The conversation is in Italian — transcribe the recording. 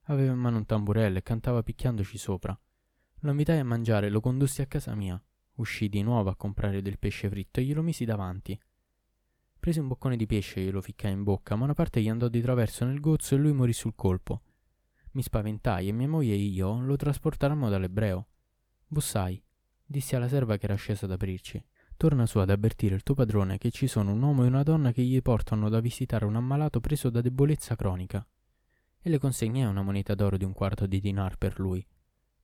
Aveva in mano un tamburello e cantava picchiandoci sopra. Lo invitai a mangiare e lo condussi a casa mia. Uscì di nuovo a comprare del pesce fritto e glielo misi davanti. Presi un boccone di pesce e glielo ficcai in bocca, ma una parte gli andò di traverso nel gozzo e lui morì sul colpo. Mi spaventai e mia moglie e io lo trasportarmo dall'ebreo. Bussai, dissi alla serva che era scesa ad aprirci: Torna su ad avvertire il tuo padrone che ci sono un uomo e una donna che gli portano da visitare un ammalato preso da debolezza cronica. E le consegnai una moneta d'oro di un quarto di dinar per lui.